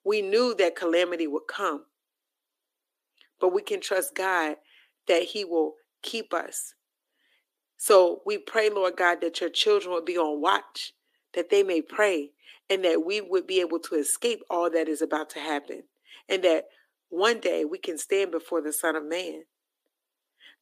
We knew that calamity would come, but we can trust God that He will keep us. So we pray, Lord God, that your children would be on watch, that they may pray, and that we would be able to escape all that is about to happen, and that. One day we can stand before the Son of Man.